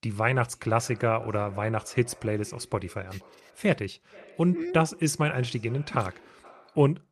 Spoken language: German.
die Weihnachtsklassiker oder Weihnachtshits-Playlist auf Spotify an. Fertig. Und das ist mein Einstieg in den Tag. Und